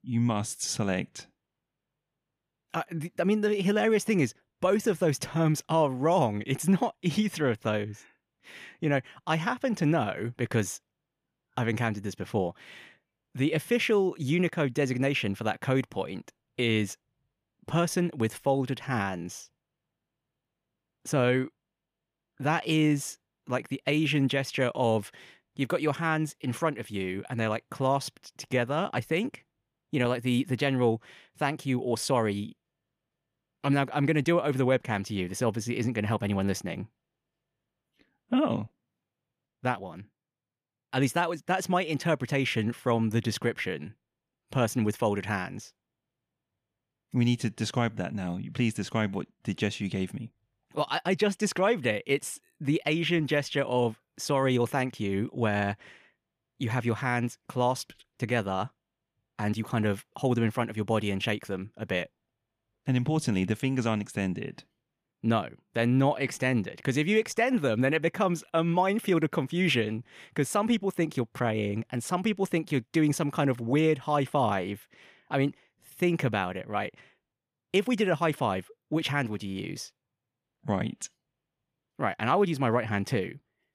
you must select uh, th- I mean, the hilarious thing is, both of those terms are wrong. It's not either of those. You know, I happen to know because I've encountered this before the official Unicode designation for that code point is person with folded hands. So that is like the Asian gesture of you've got your hands in front of you and they're like clasped together, I think you know like the, the general thank you or sorry i'm, I'm going to do it over the webcam to you this obviously isn't going to help anyone listening oh that one at least that was that's my interpretation from the description person with folded hands we need to describe that now please describe what the gesture you gave me well i, I just described it it's the asian gesture of sorry or thank you where you have your hands clasped together and you kind of hold them in front of your body and shake them a bit. And importantly, the fingers aren't extended. No, they're not extended. Because if you extend them, then it becomes a minefield of confusion. Because some people think you're praying and some people think you're doing some kind of weird high five. I mean, think about it, right? If we did a high five, which hand would you use? Right. Right. And I would use my right hand too.